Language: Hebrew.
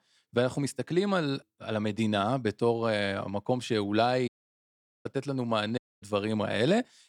ואנחנו מסתכלים על, על המדינה בתור uh, המקום שאולי לתת לנו מענה לדברים האלה.